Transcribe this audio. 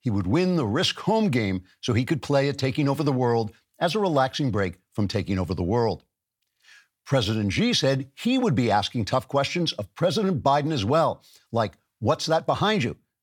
he would win the risk home game, so he could play at taking over the world as a relaxing break from taking over the world. President Xi said he would be asking tough questions of President Biden as well, like what's that behind you?